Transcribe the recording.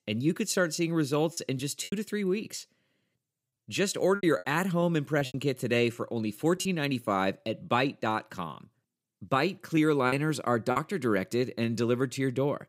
and you could start seeing results in just two to three weeks. Just order your at home impression kit today for only $14.95 at bite.com. Bite clear liners are doctor directed and delivered to your door.